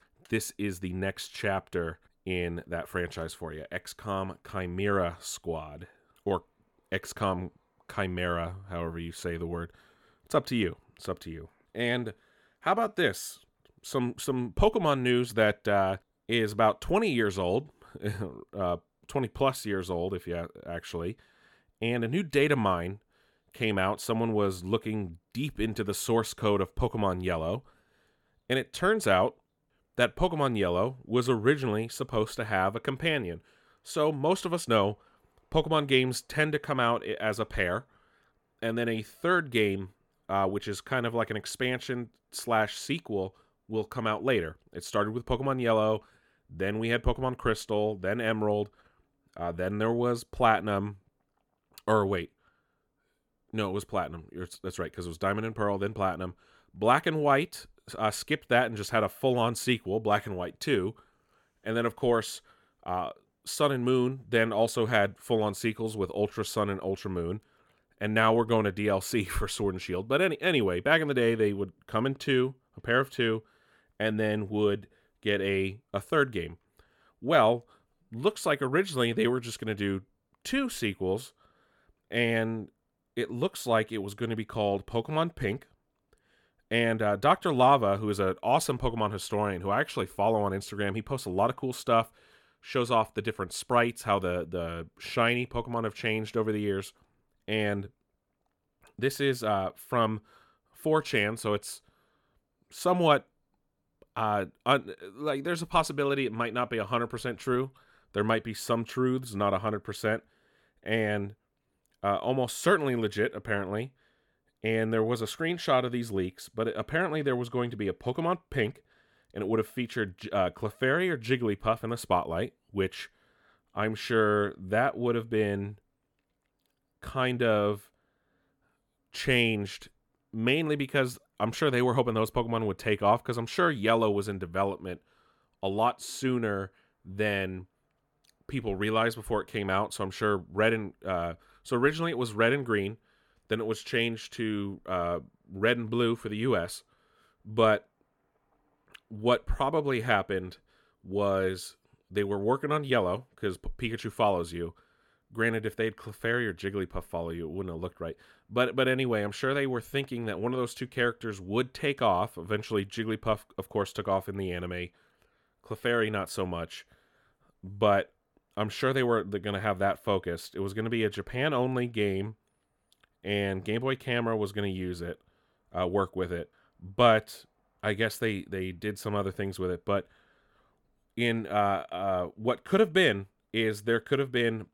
this is the next chapter. In that franchise for you, XCOM Chimera Squad or XCOM Chimera, however you say the word, it's up to you. It's up to you. And how about this? Some some Pokemon news that uh, is about twenty years old, uh, twenty plus years old, if you actually. And a new data mine came out. Someone was looking deep into the source code of Pokemon Yellow, and it turns out. That Pokemon Yellow was originally supposed to have a companion, so most of us know Pokemon games tend to come out as a pair, and then a third game, uh, which is kind of like an expansion slash sequel, will come out later. It started with Pokemon Yellow, then we had Pokemon Crystal, then Emerald, uh, then there was Platinum. Or wait, no, it was Platinum. That's right, because it was Diamond and Pearl, then Platinum, Black and White. Uh, skipped that and just had a full-on sequel black and white 2 and then of course uh, sun and moon then also had full-on sequels with ultra sun and ultra moon and now we're going to dlc for sword and shield but any- anyway back in the day they would come in two a pair of two and then would get a, a third game well looks like originally they were just going to do two sequels and it looks like it was going to be called pokemon pink and uh, Dr. Lava, who is an awesome Pokemon historian who I actually follow on Instagram, he posts a lot of cool stuff, shows off the different sprites, how the the shiny Pokemon have changed over the years. And this is uh, from 4chan, so it's somewhat uh, un- like there's a possibility it might not be 100% true. There might be some truths, not 100%, and uh, almost certainly legit, apparently. And there was a screenshot of these leaks, but apparently there was going to be a Pokemon Pink, and it would have featured uh, Clefairy or Jigglypuff in the spotlight, which I'm sure that would have been kind of changed, mainly because I'm sure they were hoping those Pokemon would take off, because I'm sure Yellow was in development a lot sooner than people realized before it came out. So I'm sure Red and uh, so originally it was Red and Green. Then it was changed to uh, red and blue for the U.S., but what probably happened was they were working on yellow because P- Pikachu follows you. Granted, if they had Clefairy or Jigglypuff follow you, it wouldn't have looked right. But but anyway, I'm sure they were thinking that one of those two characters would take off eventually. Jigglypuff, of course, took off in the anime. Clefairy, not so much. But I'm sure they were going to have that focused. It was going to be a Japan-only game. And Game Boy Camera was going to use it, uh, work with it, but I guess they they did some other things with it. But in uh, uh, what could have been is there could have been